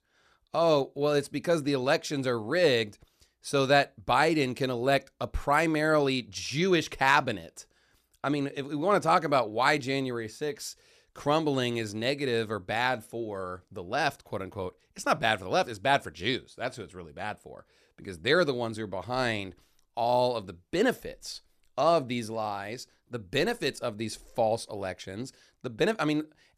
oh well it's because the elections are rigged so that biden can elect a primarily jewish cabinet i mean if we want to talk about why january 6th Crumbling is negative or bad for the left, quote unquote. It's not bad for the left, it's bad for Jews. That's who it's really bad for because they're the ones who are behind all of the benefits of these lies, the benefits of these false elections. The benefit I mean,